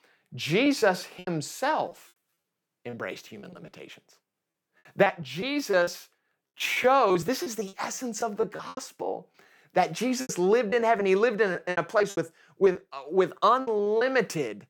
jesus himself embraced human limitations that jesus chose this is the essence of the gospel that jesus lived in heaven he lived in a, in a place with, with, uh, with unlimited